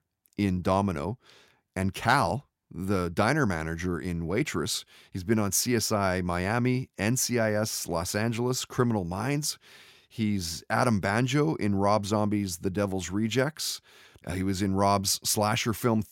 in Domino, and Cal, the diner manager in Waitress. He's been on CSI Miami, NCIS Los Angeles, Criminal Minds he's adam banjo in rob zombie's the devil's rejects uh, he was in rob's slasher film